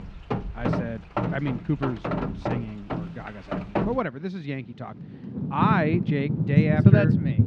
I said, I mean, Cooper's singing or Gaga's acting. But whatever. This is Yankee talk. I Jake day after. So that's me.